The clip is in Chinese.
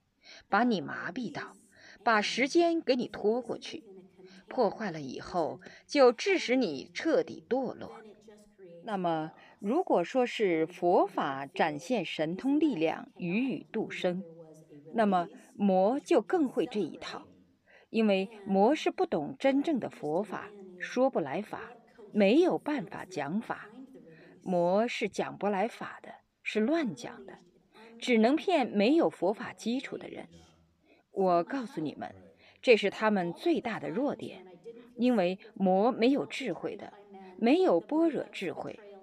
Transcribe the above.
，把你麻痹到，把时间给你拖过去，破坏了以后就致使你彻底堕落。那么，如果说是佛法展现神通力量予以度生，那么魔就更会这一套，因为魔是不懂真正的佛法，说不来法，没有办法讲法。魔是讲不来法的，是乱讲的，只能骗没有佛法基础的人。我告诉你们，这是他们最大的弱点，因为魔没有智慧的，没有般若智慧